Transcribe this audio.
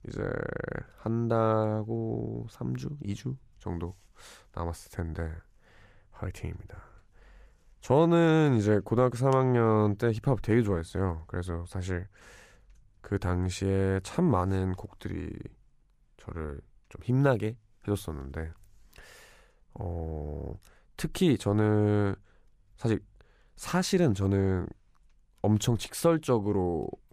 이제 한다고 3주, 2주 정도 남았을 텐데 화이팅입니다. 저는 이제 고등학교 3학년 때 힙합 되게 좋아했어요. 그래서 사실 그 당시에 참 많은 곡들이 저를 좀 힘나게 해줬었는데, 어, 특히 저는 사실 사실은 저는 엄청 직설적으로